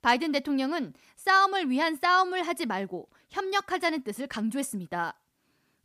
바이든 대통령은 싸움을 위한 싸움을 하지 말고 협력하자는 뜻을 강조했습니다.